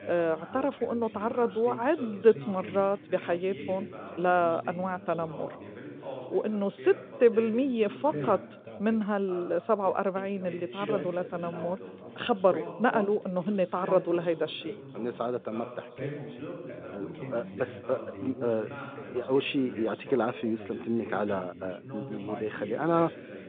اعترفوا انه تعرضوا عده مرات بحياتهم لانواع تنمر وانه 6% فقط من هال 47 اللي تعرضوا لتنمر خبروا نقلوا انه هن تعرضوا لهيدا الشيء الناس عاده ما بتحكي بس اول شيء يعطيك العافيه ويسلم تمك على المداخله انا